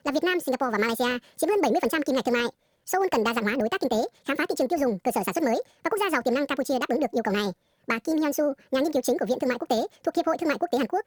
là Việt Nam, Singapore và Malaysia, chiếm hơn 70% kim ngạch thương mại. Seoul cần đa dạng hóa đối tác kinh tế, khám phá thị trường tiêu dùng, cơ sở sản xuất mới và quốc gia giàu tiềm năng Campuchia đáp ứng được yêu cầu này bà Kim Hyun Su, nhà nghiên cứu chính của Viện Thương mại Quốc tế thuộc Hiệp hội Thương mại Quốc tế Hàn Quốc,